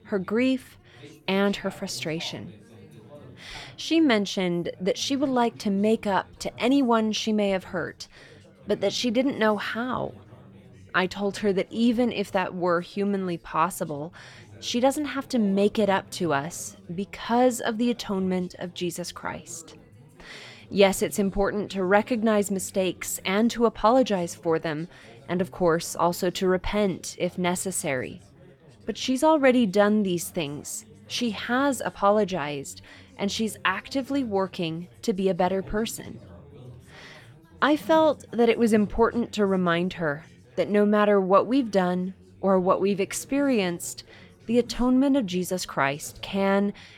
her grief and her frustration. She mentioned that she would like to make up to anyone she may have hurt, but that she didn't know how. I told her that even if that were humanly possible, she doesn't have to make it up to us because of the atonement of Jesus Christ. Yes, it's important to recognize mistakes and to apologize for them, and of course, also to repent if necessary. But she's already done these things. She has apologized, and she's actively working to be a better person. I felt that it was important to remind her that no matter what we've done or what we've experienced, the atonement of Jesus Christ can